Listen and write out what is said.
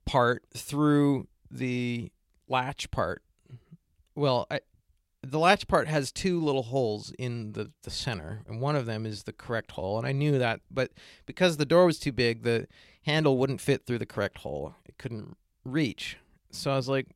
part through the latch part. Well, I the latch part has two little holes in the, the center, and one of them is the correct hole, and I knew that, but because the door was too big, the handle wouldn't fit through the correct hole. It couldn't reach. So I was like,